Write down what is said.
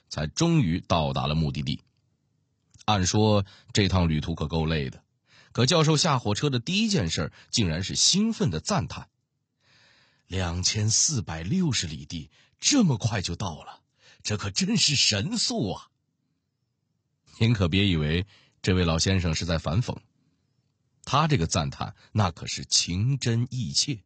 才终于到达了目的地。按说这趟旅途可够累的，可教授下火车的第一件事，竟然是兴奋的赞叹：“两千四百六十里地，这么快就到了，这可真是神速啊！”您可别以为这位老先生是在反讽，他这个赞叹那可是情真意切